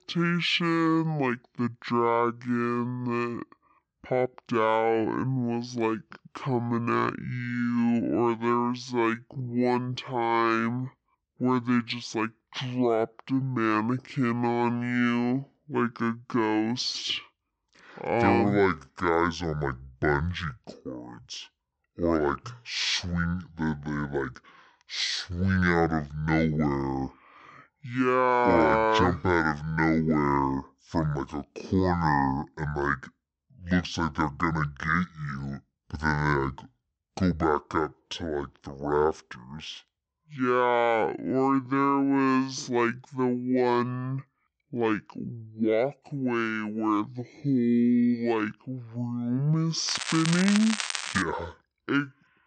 like the dragon that popped out and was like coming at you, or there was like one time. Where they just like dropped a mannequin on you like a ghost. Um, there were like guys on like bungee cords or like swing that they, they like swing out of nowhere. Yeah. Or like jump out of nowhere from like a corner and like looks like they're gonna get you, but then they like go back up to like the rafters. Yeah. Or there was like the one like walkway where the whole like room is spinning. Yeah.